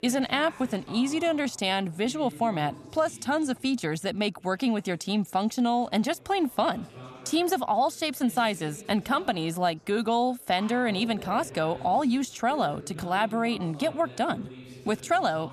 is an app with an easy to understand visual format plus tons of features that make working with your team functional and just plain fun. Teams of all shapes and sizes, and companies like Google, Fender, and even Costco all use Trello to collaborate and get work done. With Trello,